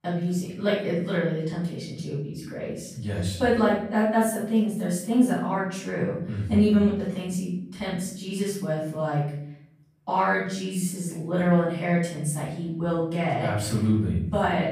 abusing like it literally the temptation to abuse grace. Yes. But like that, that's the things there's things that are true. Mm-hmm. And even with the things he tempts Jesus with, like are Jesus's literal inheritance that he will get. Absolutely. But